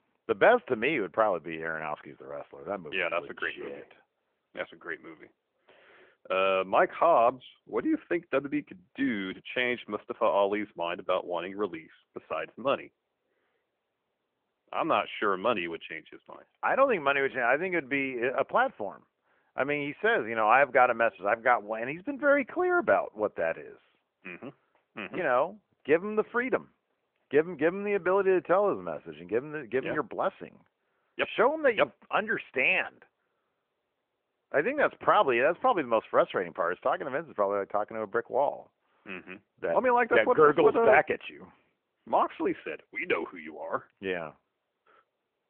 The best to me would probably be Aronofsky's The Wrestler. That movie's Yeah, that's legit. a great movie. That's a great movie. Uh, Mike Hobbs, what do you think W.B. could do to change Mustafa Ali's mind about wanting release besides money? I'm not sure money would change his mind. I don't think money would change, I think it would be a platform. I mean, he says, you know, I've got a message, I've got one, and he's been very clear about what that is. Mm-hmm. Mm-hmm. You know, give him the freedom, give him give him the ability to tell his message, and give him the, give yeah. him your blessing. Yep. Show him that yep. you understand. I think that's probably that's probably the most frustrating part. Is talking to Vince is probably like talking to a brick wall. Mm-hmm. That I mean, like, That's like that what, gurgles what, uh, back at you. Moxley said, "We know who you are." Yeah.